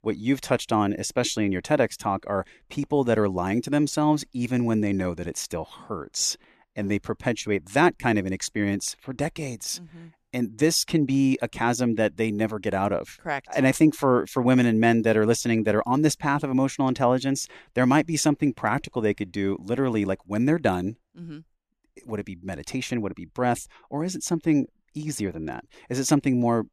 what you've touched on, especially in your TEDx talk, are people that are lying to themselves, even when they know that it still hurts. And they perpetuate that kind of an experience for decades. Mm-hmm. And this can be a chasm that they never get out of. Correct. And I think for, for women and men that are listening that are on this path of emotional intelligence, there might be something practical they could do, literally, like when they're done. Mm-hmm. Would it be meditation? Would it be breath? Or is it something easier than that? Is it something more